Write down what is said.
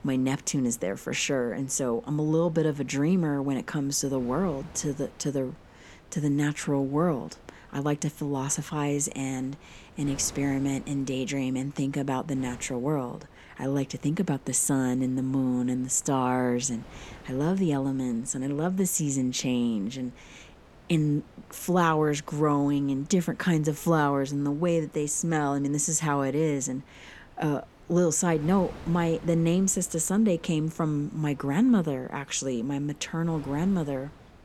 my Neptune is there for sure. And so I'm a little bit of a dreamer when it comes to the world, to the, to the, to the natural world. I like to philosophize and and experiment and daydream and think about the natural world. I like to think about the sun and the moon and the stars and I love the elements and I love the season change and and flowers growing and different kinds of flowers and the way that they smell. I mean this is how it is and a uh, little side note my the name sister Sunday came from my grandmother actually, my maternal grandmother